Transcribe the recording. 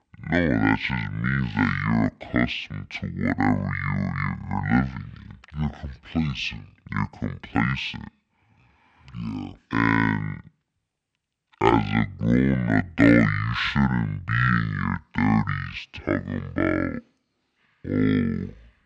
No, that just means that you're accustomed to whatever you're you're living in. You're complacent. You're complacent. Yeah. And as a grown adult, you shouldn't be in your 30s talking about, oh,